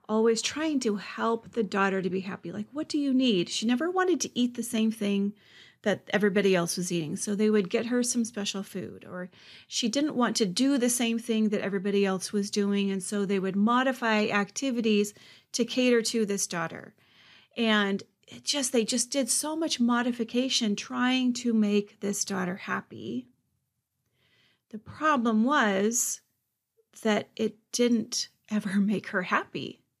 always trying to help the daughter to be happy. Like, what do you need? She never wanted to eat the same thing that everybody else was eating so they would get her some special food or she didn't want to do the same thing that everybody else was doing and so they would modify activities to cater to this daughter and it just they just did so much modification trying to make this daughter happy the problem was that it didn't ever make her happy